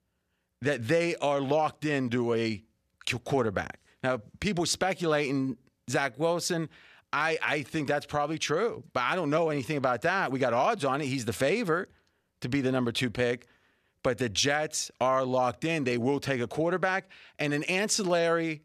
that they are locked into a quarterback now people speculating zach wilson I, I think that's probably true but i don't know anything about that we got odds on it he's the favorite to be the number two pick but the jets are locked in they will take a quarterback and an ancillary